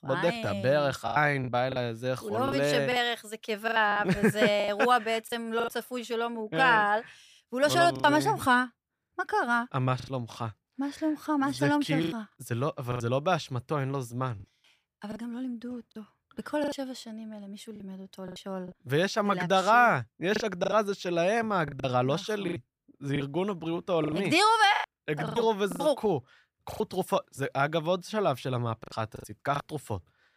בודק את הברך, עין, בא אליי איזה חולה. הוא לא מבין שברך זה כיבה, וזה אירוע בעצם לא צפוי, שלא מעוקל, והוא לא שואל אותך, לו... מה שלומך? מה קרה? מה שלומך? מה שלומך? מה השלום שלך? זה לא, אבל זה לא באשמתו, אין לו זמן. אבל גם לא לימדו אותו. בכל השבע שנים האלה מישהו לימד אותו לשאול... ויש שם הגדרה, ל- יש הגדרה, אקשה. זה שלהם ההגדרה, לא שלי. זה ארגון הבריאות העולמי. הגדירו ו... הגדירו וזרקו. קחו תרופות, זה אגב עוד זה שלב של המהפכה, תעשי, קח תרופות,